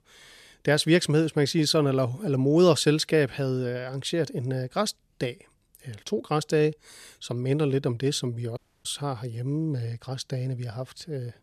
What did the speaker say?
deres virksomhed, hvis man kan sige sådan, eller, eller, moderselskab, havde øh, arrangeret en øh, græsdag, eller øh, to græsdage, som minder lidt om det, som vi også har herhjemme, med øh, græsdagene, vi har haft øh,